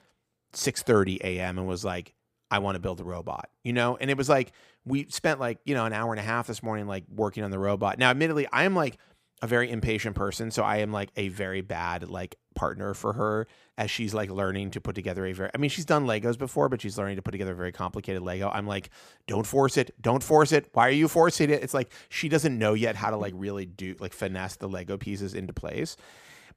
6.30 a.m and was like i want to build a robot you know and it was like we spent like you know an hour and a half this morning like working on the robot now admittedly i'm like a very impatient person so i am like a very bad like partner for her as she's like learning to put together a very i mean she's done legos before but she's learning to put together a very complicated lego i'm like don't force it don't force it why are you forcing it it's like she doesn't know yet how to like really do like finesse the lego pieces into place